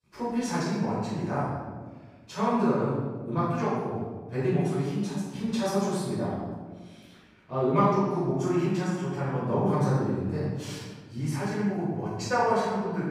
프로필 사진이 멋집니다. 처음 들어요. 음악도 좋고, 베디 목소리 힘차, 힘차서 좋습니다. 아, 음악 좋고, 목소리 힘차서 좋다는 건 너무 감사드리는데, 이 사진을 보고 멋지다고 하시는 분들,